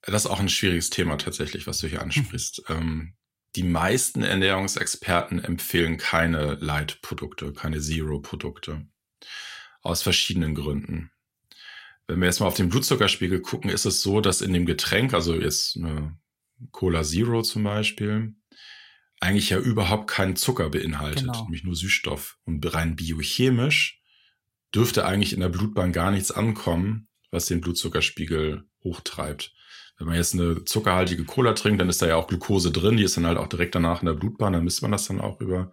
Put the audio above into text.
Das ist auch ein schwieriges Thema tatsächlich, was du hier ansprichst. die meisten Ernährungsexperten empfehlen keine Light-Produkte, keine Zero-Produkte. Aus verschiedenen Gründen. Wenn wir jetzt mal auf den Blutzuckerspiegel gucken, ist es so, dass in dem Getränk, also jetzt eine Cola Zero zum Beispiel, eigentlich ja überhaupt keinen Zucker beinhaltet, genau. nämlich nur Süßstoff. Und rein biochemisch dürfte eigentlich in der Blutbahn gar nichts ankommen, was den Blutzuckerspiegel hochtreibt. Wenn man jetzt eine zuckerhaltige Cola trinkt, dann ist da ja auch Glucose drin, die ist dann halt auch direkt danach in der Blutbahn, dann misst man das dann auch über